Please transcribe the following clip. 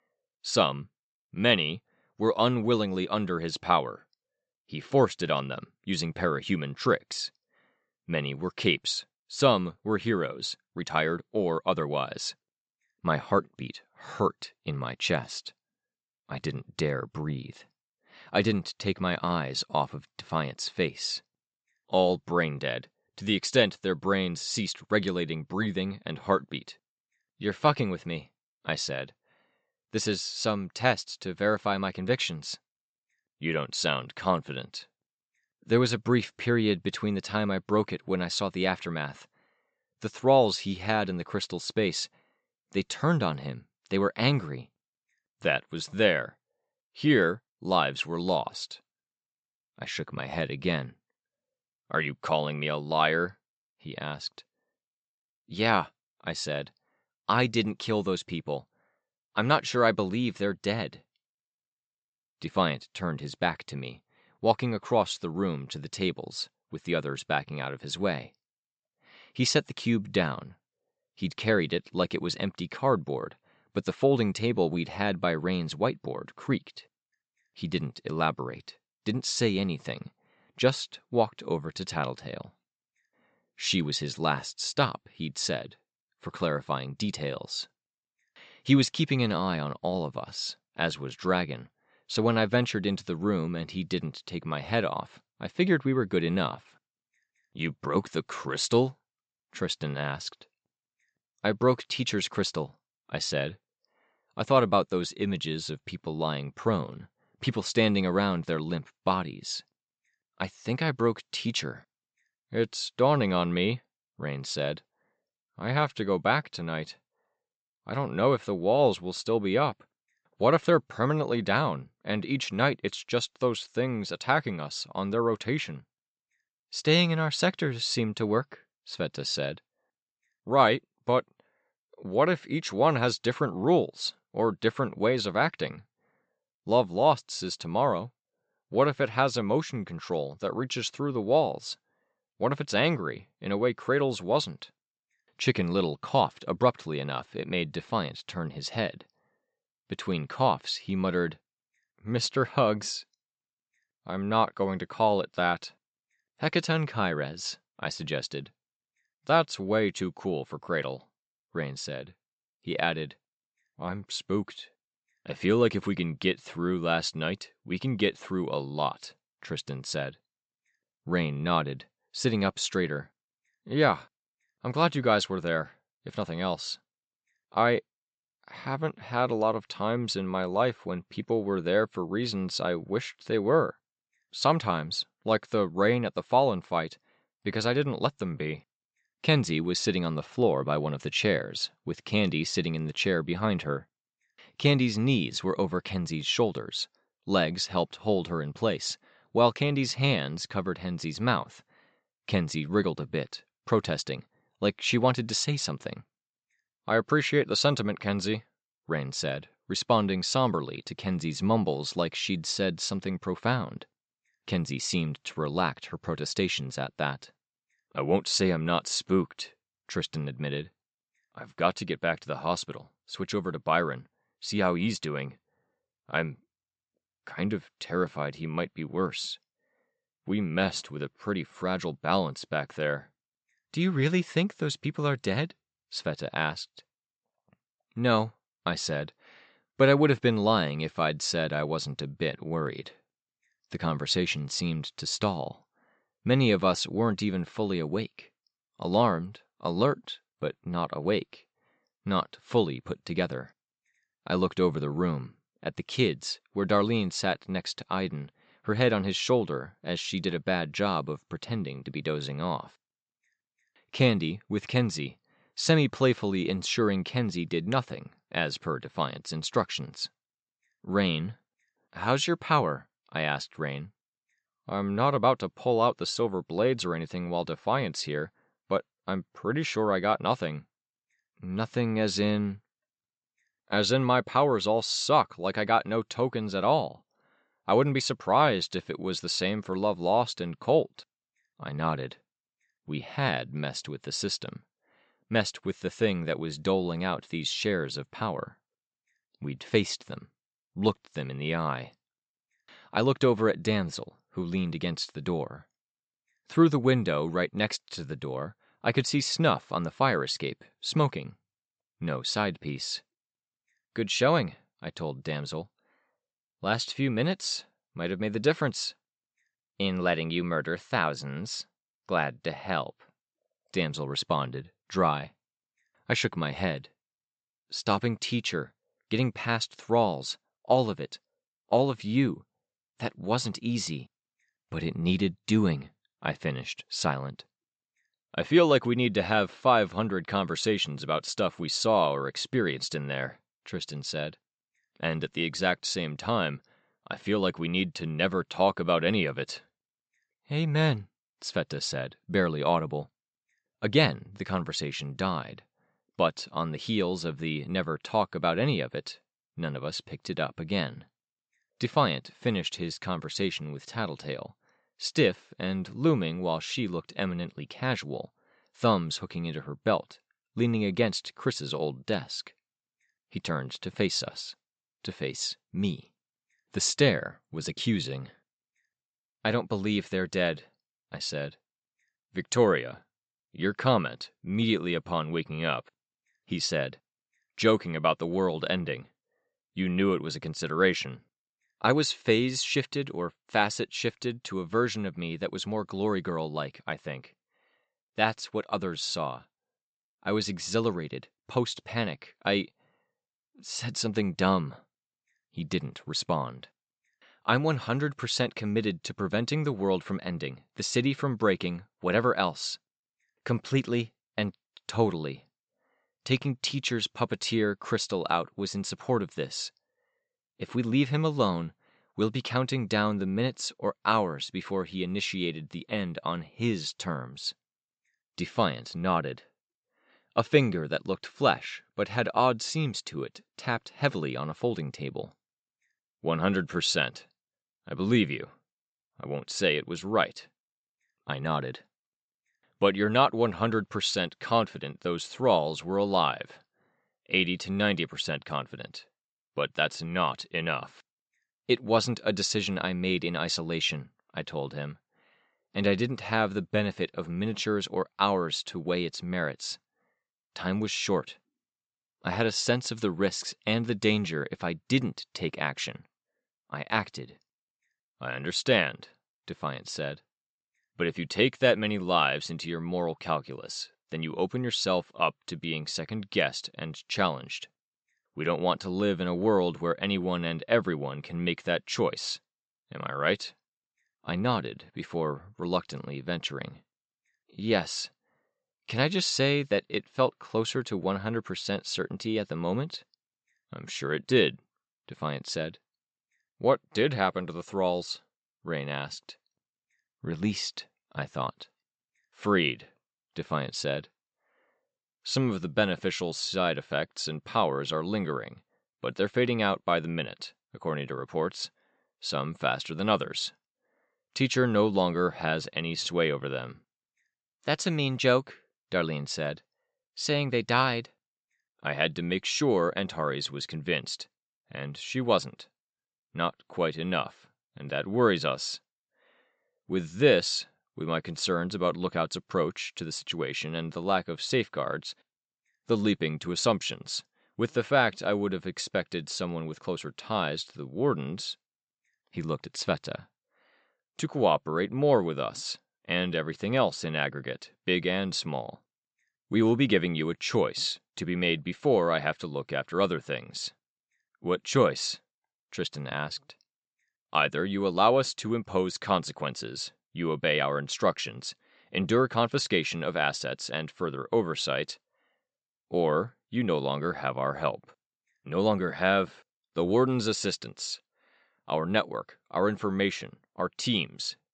Some, many, were unwillingly under his power. He forced it on them, using parahuman tricks. Many were capes, some were heroes, retired or otherwise. My heart beat. Hurt in my chest. I didn't dare breathe. I didn't take my eyes off of Defiant's face. All brain dead, to the extent their brains ceased regulating breathing and heartbeat. You're fucking with me, I said. This is some test to verify my convictions. You don't sound confident. There was a brief period between the time I broke it when I saw the aftermath. The thralls he had in the crystal space, they turned on him. They were angry. That was there. Here, lives were lost. I shook my head again. Are you calling me a liar? he asked. Yeah, I said. I didn't kill those people. I'm not sure I believe they're dead. Defiant turned his back to me, walking across the room to the tables, with the others backing out of his way. He set the cube down. He'd carried it like it was empty cardboard but the folding table we'd had by rain's whiteboard creaked. he didn't elaborate, didn't say anything, just walked over to tattletale. she was his last stop, he'd said, for clarifying details. he was keeping an eye on all of us, as was dragon. so when i ventured into the room and he didn't take my head off, i figured we were good enough. "you broke the crystal?" tristan asked. "i broke teacher's crystal," i said. I thought about those images of people lying prone, people standing around their limp bodies. I think I broke teacher. It's dawning on me, Rain said. I have to go back tonight. I don't know if the walls will still be up. What if they're permanently down, and each night it's just those things attacking us on their rotation? Staying in our sectors seemed to work, Sveta said. Right, but what if each one has different rules? Or different ways of acting. Love losts is tomorrow. What if it has emotion control that reaches through the walls? What if it's angry in a way Cradle's wasn't? Chicken Little coughed abruptly enough; it made Defiant turn his head. Between coughs, he muttered, "Mr. Hugs, I'm not going to call it that." Hecatonkaires, I suggested. That's way too cool for Cradle. Rain said. He added. I'm spooked. I feel like if we can get through last night, we can get through a lot, Tristan said. Rain nodded, sitting up straighter. Yeah, I'm glad you guys were there, if nothing else. I haven't had a lot of times in my life when people were there for reasons I wished they were. Sometimes, like the rain at the Fallen fight, because I didn't let them be. Kenzie was sitting on the floor by one of the chairs with Candy sitting in the chair behind her Candy's knees were over Kenzie's shoulders legs helped hold her in place while Candy's hands covered Kenzie's mouth Kenzie wriggled a bit protesting like she wanted to say something "I appreciate the sentiment Kenzie" Rain said responding somberly to Kenzie's mumbles like she'd said something profound Kenzie seemed to relax her protestations at that I won't say I'm not spooked, Tristan admitted. I've got to get back to the hospital, switch over to Byron, see how he's doing. I'm. kind of terrified he might be worse. We messed with a pretty fragile balance back there. Do you really think those people are dead? Sveta asked. No, I said, but I would have been lying if I'd said I wasn't a bit worried. The conversation seemed to stall many of us weren't even fully awake alarmed alert but not awake not fully put together i looked over the room at the kids where darlene sat next to iden her head on his shoulder as she did a bad job of pretending to be dozing off candy with kenzie semi-playfully ensuring kenzie did nothing as per defiance instructions rain how's your power i asked rain I'm not about to pull out the silver blades or anything while Defiant's here, but I'm pretty sure I got nothing. Nothing as in. As in my powers all suck like I got no tokens at all. I wouldn't be surprised if it was the same for Love Lost and Colt. I nodded. We had messed with the system, messed with the thing that was doling out these shares of power. We'd faced them, looked them in the eye. I looked over at Danzel. Who leaned against the door. Through the window right next to the door, I could see snuff on the fire escape, smoking. No side piece. Good showing, I told Damsel. Last few minutes might have made the difference. In letting you murder thousands. Glad to help, Damsel responded, dry. I shook my head. Stopping teacher, getting past thralls, all of it, all of you, that wasn't easy. What it needed doing, I finished, silent. I feel like we need to have five hundred conversations about stuff we saw or experienced in there, Tristan said. And at the exact same time, I feel like we need to never talk about any of it. Amen, Sveta said, barely audible. Again the conversation died, but on the heels of the never talk about any of it, none of us picked it up again. Defiant finished his conversation with Tattletail. Stiff and looming, while she looked eminently casual, thumbs hooking into her belt, leaning against Chris's old desk. He turned to face us, to face me. The stare was accusing. I don't believe they're dead, I said. Victoria, your comment, immediately upon waking up, he said, joking about the world ending. You knew it was a consideration. I was phase shifted or facet shifted to a version of me that was more Glory Girl like, I think. That's what others saw. I was exhilarated, post panic. I said something dumb. He didn't respond. I'm 100% committed to preventing the world from ending, the city from breaking, whatever else. Completely and totally. Taking teacher's puppeteer Crystal out was in support of this. If we leave him alone, we'll be counting down the minutes or hours before he initiated the end on his terms. Defiant nodded. A finger that looked flesh but had odd seams to it tapped heavily on a folding table. 100%. I believe you. I won't say it was right. I nodded. But you're not 100% confident those thralls were alive. 80 to 90% confident. But that's not enough. It wasn't a decision I made in isolation, I told him, and I didn't have the benefit of miniatures or hours to weigh its merits. Time was short. I had a sense of the risks and the danger if I didn't take action. I acted. I understand, Defiance said. But if you take that many lives into your moral calculus, then you open yourself up to being second guessed and challenged. We don't want to live in a world where anyone and everyone can make that choice. Am I right? I nodded before reluctantly venturing. Yes. Can I just say that it felt closer to 100% certainty at the moment? I'm sure it did, Defiant said. What did happen to the thralls? Rain asked. Released, I thought. Freed, Defiant said. Some of the beneficial side effects and powers are lingering, but they're fading out by the minute, according to reports, some faster than others. Teacher no longer has any sway over them. That's a mean joke, Darlene said, saying they died. I had to make sure Antares was convinced, and she wasn't. Not quite enough, and that worries us. With this, with my concerns about Lookout's approach to the situation and the lack of safeguards, the leaping to assumptions, with the fact I would have expected someone with closer ties to the Wardens, he looked at Sveta, to cooperate more with us, and everything else in aggregate, big and small. We will be giving you a choice, to be made before I have to look after other things. What choice? Tristan asked. Either you allow us to impose consequences you obey our instructions endure confiscation of assets and further oversight or you no longer have our help no longer have the warden's assistance our network our information our teams